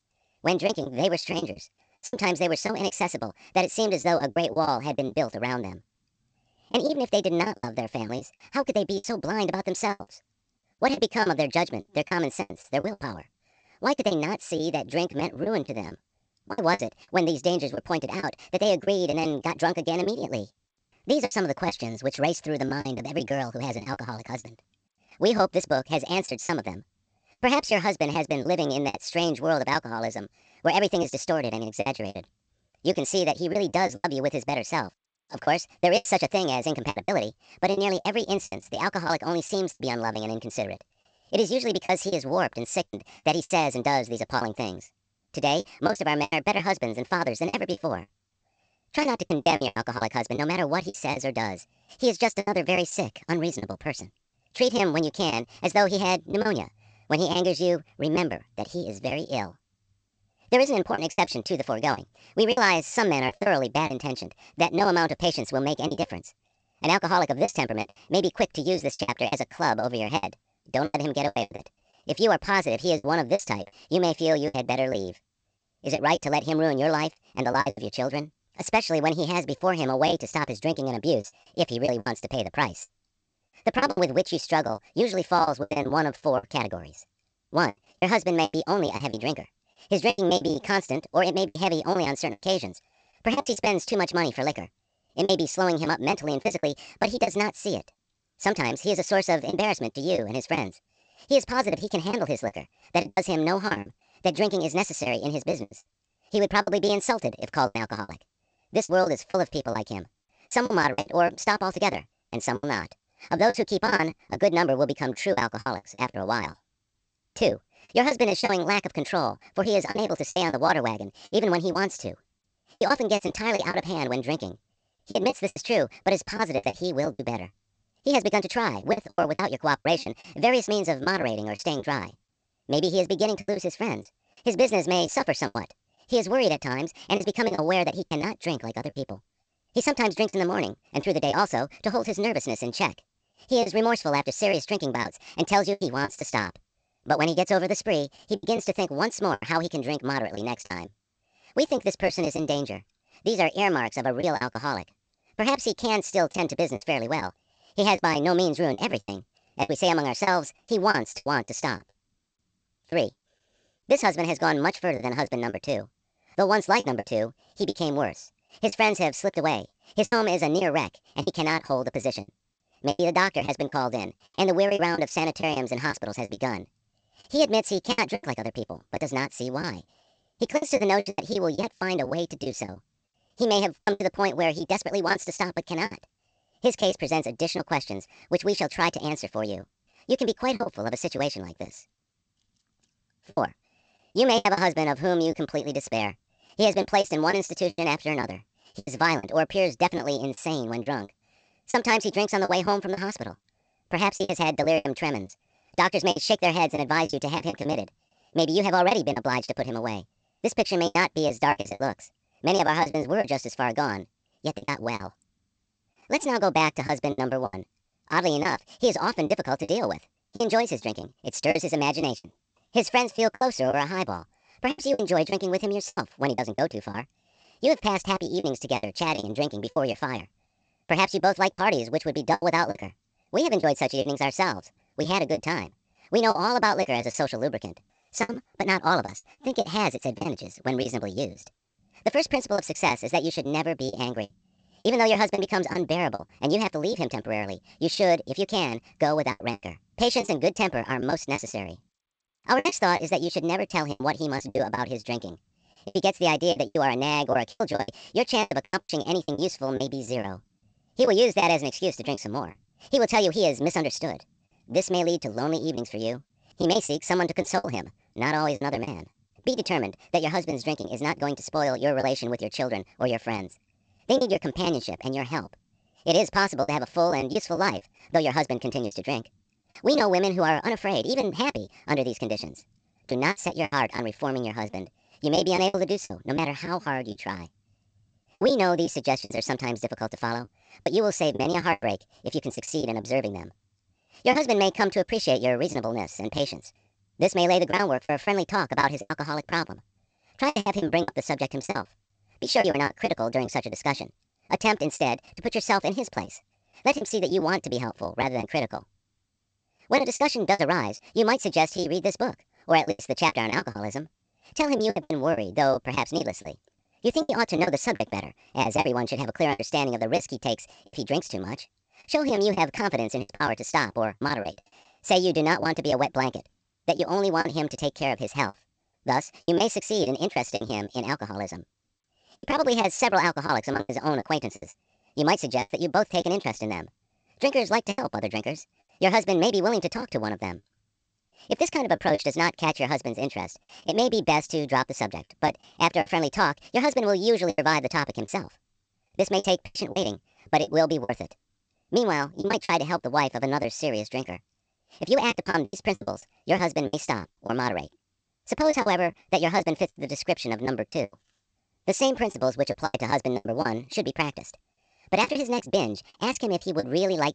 When drinking, they were strangers. Sometimes they were so inaccessible that it seemed as though a great wall had been built around them. And even if they did not love their families, how could they be so blind about themselves? What had become of their judgment, their common sense, their willpower? Why could they not see that drink meant ruin to them? Why was it when these dangers were pointed out that they agreed and then got drunk again immediately? These are some of the questions which race through the mind of every girl who has an alcoholic husband. We hope this book has answered some of them. Perhaps your husband has been living in that strange world of alcoholism where everything is distorted and exaggerated. You can see that he really does love you with his better self. Of course, there is such a thing as incompatibility, but in nearly every instance, the alcoholic only seems to be unloving and inconsiderate. It is usually because he is warped and sickened that he says and does these appalling things. Today, most of our men are better husbands and fathers than ever before. Try not to condemn your alcoholic husband, no matter what he says or does. He is just another very sick, unreasonable person. Treat him, when you can, as though he had pneumonia. When he angers you, remember that he is very ill. There is an important exception to the foregoing. We realize some men are thoroughly bad intentioned, that no amount of patience will make any difference. An alcoholic of this temperament may be quick to use this chapter as a club over your head. Don't let him get away with it. If you are positive he is one of this type, you may feel you had better leave. Is it right to let him ruin your life and the lives of your children? Especially when he has before him a way to stop his drinking and abuse. If he really wants to pay the price, the problem with which you struggle usually falls within one of four categories. One, your husband may be only a heavy drinker. His drinking may be constant, or it may be heavy only on certain occasions. Perhaps he spends too much money for liquor. It may be slowing him up mentally and physically, but he does not see it. Sometimes he is a source of embarrassment to you and his friends. He is positive he can handle his liquor, that it does him no harm, that drinking is necessary in his business. He would probably be insulted if called an alcoholic. This world is full of people like him. Some will moderate or stop altogether, and some will not. Of those who keep on, a good number will become true alcoholics after a while. 2. Your husband is showing lack of control, for he is unable to stay on the water wagon, even when he wants to. He often gets entirely out of hand when drinking. He admits this is true, but is positive that he will do better. He has begun to try, with or without your cooperation, various means of moderating or staying dry. Maybe he is beginning to lose his friends. His business may suffer somewhat. He is worried at times and is becoming aware that he cannot drink like other people. He sometimes drinks in the morning and through the day also to hold his nervousness in check. He is remorseful after serious drinking bouts and tells you he wants to stop. But when he gets over the spree, he begins to think once more how he can drink moderately next time. We think this person is in danger. These are earmarks of a real alcoholic. Perhaps he can still tend to business fairly well. He has by no means ruined everything. As we say among ourselves, he wants to want to stop. 3. This husband has gone much further than husband number two. Though once like number two, he became worse. His friends have slipped away. His home is a near wreck, and he cannot hold a position. Maybe the doctor has been called in. And the weary round of sanitariums and hospitals has begun. He admits he cannot drink like other people, but does not see why. He clings to the notion that he will yet find a way to do so. He may have come to the point where he desperately wants to stop but cannot. His case presents additional questions, which we shall try to answer for you. You can be quite hopeful of a situation like this. 4. You may have a husband of whom you completely despair. He has been placed in one institution after another. He is violent or appears definitely insane when drunk. Sometimes he drinks on the way home from the hospital. Perhaps he has had delirium tremens. Doctors may shake their heads and advise you to have him committed. Maybe you have already been obliged to put him away. This picture may not be as dark as it looks. Many of our husbands were just as far gone, yet they got well. Let's now go back to husband number one. Oddly enough, he is often difficult to deal with. He enjoys his drinking, it stirs his imagination. His friends feel closer over a highball. Perhaps you enjoy drinking with him yourself when he doesn't go too far. You have passed happy evenings together chatting and drinking before your fire. Perhaps you both like parties which would be dull without liquor. We have enjoyed such evenings ourselves. We had a good time. We know all about liquor as a social lubricant. Some, but not all of us, think it has its advantages when reasonably used. The first principle of success is that you should never be angry. Even though your husband becomes unbearable and you have to leave him temporarily, you should, if you can, go without rancor. Patience and good temper are most necessary. Our next thought is that you should never tell him what he must do about his drinking. If he gets the idea that you are a nag or a killjoy, your chance of accomplishing anything useful may be zero. He will use that as an excuse to drink some more. He will tell you he is misunderstood. This may lead to lonely evenings for you. He may seek someone to console him, not always another man. Be determined that your husband's drinking is not going to spoil your relation with your children or your friends. They need your companionship and your help. It is possible to have a full and useful life, though your husband continues to drink. We know women who are unafraid, even happy, under these conditions. Do not set your heart on reforming your husband. You may be unable to do so, no matter how hard you try. We know these suggestions are sometimes difficult to follow, but you will save many a heartbreak if you can succeed in observing them. Your husband may come to appreciate your reasonableness and patience. This may lay the groundwork for a friendly talk about his alcoholic problem. Try to have him bring up the subject himself. Be sure you are not critical during such a discussion. Attempt, instead, to put yourself in his place. Let him see that you want to be helpful rather than critical. When a discussion does arise, you might suggest he read this book, or at least the chapter on alcoholism. Tell him you have been worried, though perhaps needlessly. You think he ought to know the subject better, as everyone should have a clear understanding of the risk he takes if he drinks too much. Show him you have confidence in his power to stop or moderate. Say you do not want to be a wet blanket. That you only want him to take care of his health. Thus, you may succeed in interesting him in alcoholism. He probably has several alcoholics among his own acquaintances. You might suggest that you both take an interest in them. Drinkers like to help other drinkers. Your husband may be willing to talk to one of them. If this kind of approach does not catch your husband's interest, it may be best to drop the subject, but after a friendly talk, your husband will usually revive the topic himself. This may take patient waiting, but it will be worth it. Meanwhile, you might try to help the wife of another serious drinker. If you act upon these principles, your husband may stop or moderate. Suppose, however, that your husband fits the description of Number Two. The same principles which apply to husband number one should be practiced. But after his next binge, ask him if he would really